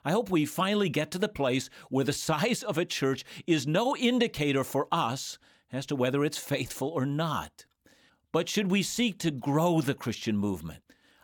I hope we finally get to the place where the size of a church is no indicator for us as to whether it's faithful or not. But should we seek to grow the Christian movement?